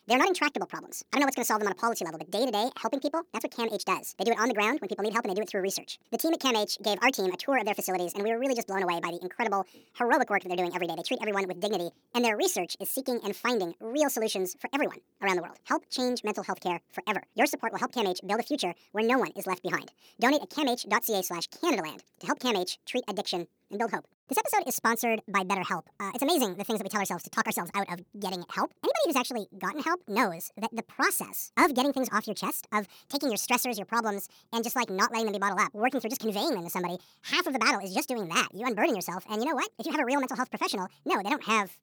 they're not intractable problems i don't know what's going to solve them on a policy level but day to day helping people that's what camh does they do it on the ground when people need help and they do it through research the team at camh gave our team a tour of their facilities and we were really just blown away by the incredible heroic work that they're doing every day they treat everyone with dignity and their research is seeking and finding real solutions for everyone around the world help change mental health care forever your support will help camh build a future where no one is left behind donate at camh.ca slash canadaland to help camh treat addiction and build hope this episode is sponsored by betterhelp uh, it's amazing the things that we tell ourselves to talk ourselves out of getting help. Anybody who's actually gotten help knows that the process of getting things off your chest, of taking your stressors, your problems, and just like not letting them be bottled up, working through just conveying them to somebody, half of the battle is just doing that. You unburden yourself. And you know what? If you have a real mental health professional, no, they don't have